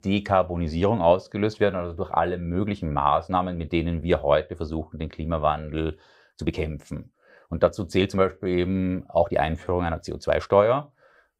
Dekarbonisierung ausgelöst werden, also durch alle möglichen Maßnahmen, mit denen wir heute versuchen, den Klimawandel zu bekämpfen. Und dazu zählt zum Beispiel eben auch die Einführung einer CO2-Steuer.